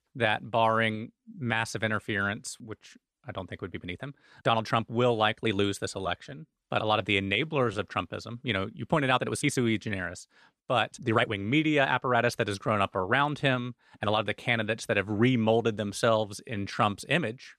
that barring massive interference, which I don't think would be beneath him, Donald Trump will likely lose this election. But a lot of the enablers of Trumpism, you know, you pointed out that it was sui generis. But the right-wing media apparatus that has grown up around him, and a lot of the candidates that have remolded themselves in Trump's image,